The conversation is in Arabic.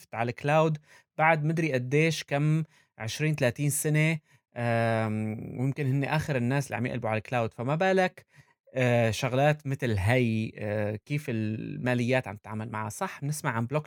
على الكلاود بعد مدري قديش كم 20 30 سنه ممكن هن اخر الناس اللي عم يقلبوا على الكلاود فما بالك شغلات مثل هي كيف الماليات عم تتعامل معها صح بنسمع عن